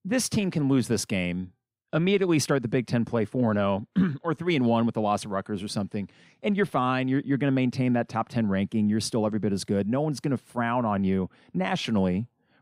this team can lose this game. Immediately start the Big Ten play four and zero or three and one with the loss of Rutgers or something, and you're fine. You're you're going to maintain that top ten ranking. You're still every bit as good. No one's going to frown on you nationally